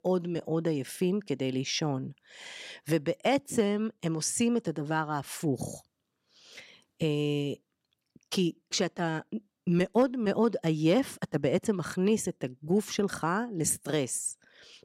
מאוד עייפים כדי לישון, ובעצם הם עושים את הדבר ההפוך. כי כשאתה מאוד מאוד עייף, אתה בעצם מכניס את הגוף שלך לסטרס.